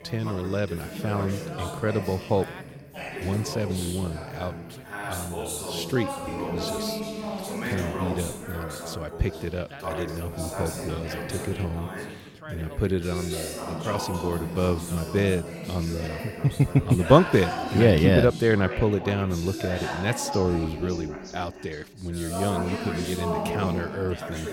10 or 11 i found incredible hulk 171 out on the street it was just kind of beat up now so i picked it up i didn't know who hulk was i took it home and i put it on the, the crossing board above my bed on the on the bunk bed and yeah, i keep yeah. it up there and i pull it down and look at it and that story was really out there when you're young you couldn't get into counter earth and